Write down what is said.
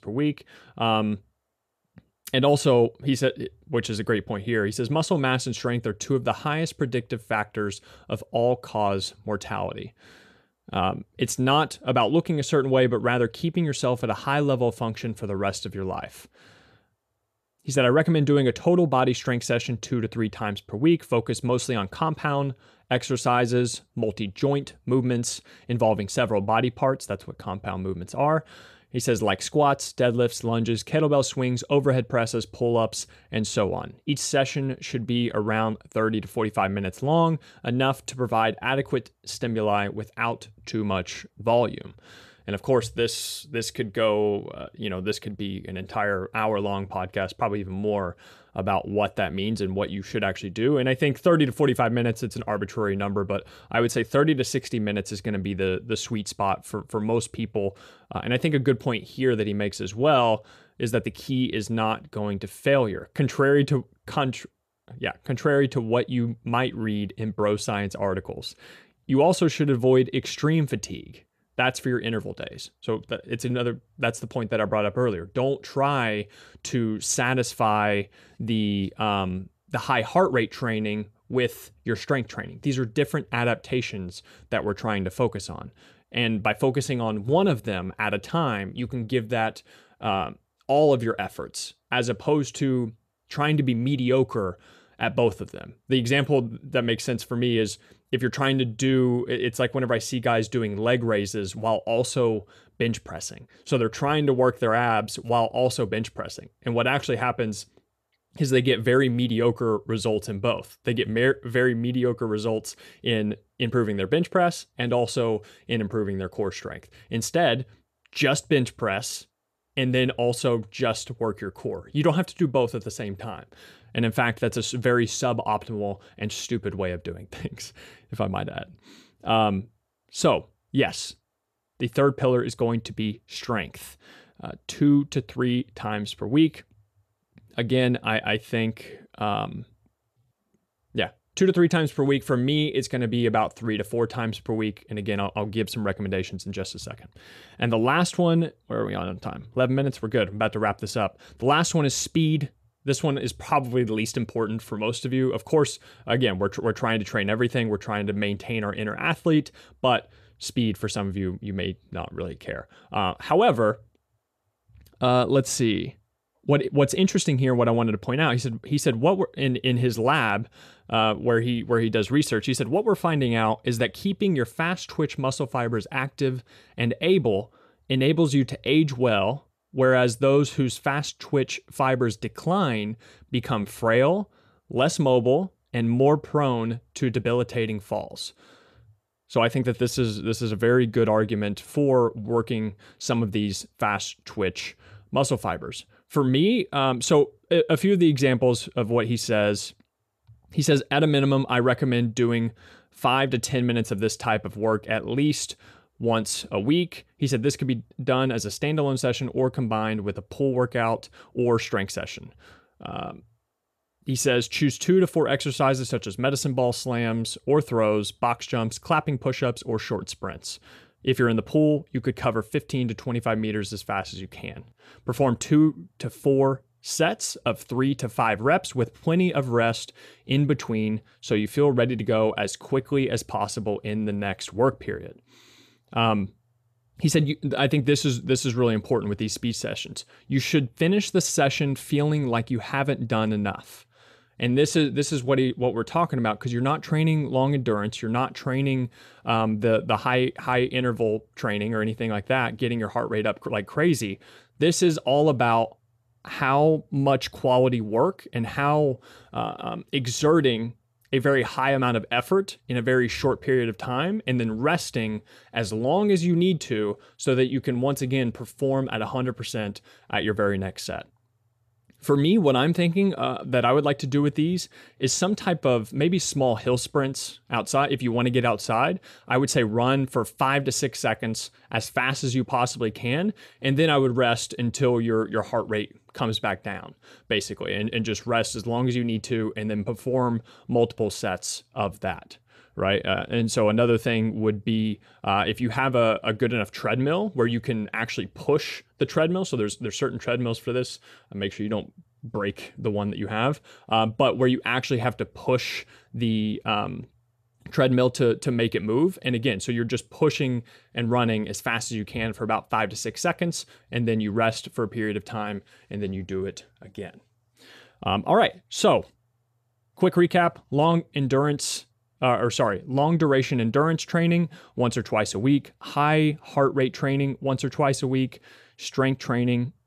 per week. Um, and also, he said, which is a great point here, he says, muscle mass and strength are two of the highest predictive factors of all cause mortality. Um, it's not about looking a certain way, but rather keeping yourself at a high level of function for the rest of your life. He said, I recommend doing a total body strength session two to three times per week, focus mostly on compound exercises, multi joint movements involving several body parts. That's what compound movements are. He says, like squats, deadlifts, lunges, kettlebell swings, overhead presses, pull ups, and so on. Each session should be around 30 to 45 minutes long, enough to provide adequate stimuli without too much volume. And of course, this, this could go, uh, you know, this could be an entire hour long podcast, probably even more about what that means and what you should actually do. And I think 30 to 45 minutes, it's an arbitrary number, but I would say 30 to 60 minutes is gonna be the, the sweet spot for, for most people. Uh, and I think a good point here that he makes as well is that the key is not going to failure. Contrary to, contra- yeah, contrary to what you might read in bro science articles. You also should avoid extreme fatigue. That's for your interval days. So it's another. That's the point that I brought up earlier. Don't try to satisfy the um, the high heart rate training with your strength training. These are different adaptations that we're trying to focus on. And by focusing on one of them at a time, you can give that uh, all of your efforts, as opposed to trying to be mediocre at both of them. The example that makes sense for me is if you're trying to do it's like whenever i see guys doing leg raises while also bench pressing. So they're trying to work their abs while also bench pressing. And what actually happens is they get very mediocre results in both. They get mer- very mediocre results in improving their bench press and also in improving their core strength. Instead, just bench press and then also just work your core. You don't have to do both at the same time. And in fact, that's a very suboptimal and stupid way of doing things, if I might add. Um, so, yes, the third pillar is going to be strength uh, two to three times per week. Again, I, I think. Um, Two to three times per week. For me, it's going to be about three to four times per week. And again, I'll, I'll give some recommendations in just a second. And the last one, where are we on time? 11 minutes? We're good. I'm about to wrap this up. The last one is speed. This one is probably the least important for most of you. Of course, again, we're, tr- we're trying to train everything, we're trying to maintain our inner athlete, but speed for some of you, you may not really care. Uh, however, uh, let's see. What, what's interesting here, what I wanted to point out, he said, he said what we're, in, in his lab uh, where, he, where he does research, he said what we're finding out is that keeping your fast twitch muscle fibers active and able enables you to age well, whereas those whose fast twitch fibers decline become frail, less mobile, and more prone to debilitating falls. So I think that this is this is a very good argument for working some of these fast twitch muscle fibers. For me, um, so a, a few of the examples of what he says he says, at a minimum, I recommend doing five to 10 minutes of this type of work at least once a week. He said, this could be done as a standalone session or combined with a pull workout or strength session. Um, he says, choose two to four exercises such as medicine ball slams or throws, box jumps, clapping push ups, or short sprints. If you're in the pool, you could cover 15 to 25 meters as fast as you can. Perform two to four sets of three to five reps with plenty of rest in between, so you feel ready to go as quickly as possible in the next work period. Um, he said, you, "I think this is this is really important with these speed sessions. You should finish the session feeling like you haven't done enough." And this is, this is what, he, what we're talking about because you're not training long endurance. You're not training um, the, the high, high interval training or anything like that, getting your heart rate up like crazy. This is all about how much quality work and how uh, um, exerting a very high amount of effort in a very short period of time and then resting as long as you need to so that you can once again perform at 100% at your very next set. For me, what I'm thinking uh, that I would like to do with these is some type of maybe small hill sprints outside. If you want to get outside, I would say run for five to six seconds as fast as you possibly can. And then I would rest until your, your heart rate comes back down, basically, and, and just rest as long as you need to and then perform multiple sets of that. Right? Uh, and so another thing would be uh, if you have a, a good enough treadmill where you can actually push the treadmill, so there's there's certain treadmills for this, uh, make sure you don't break the one that you have, uh, but where you actually have to push the um, treadmill to to make it move. and again, so you're just pushing and running as fast as you can for about five to six seconds, and then you rest for a period of time and then you do it again. Um, all right, so quick recap, long endurance. Uh, or sorry, long duration endurance training once or twice a week, high heart rate training once or twice a week, strength training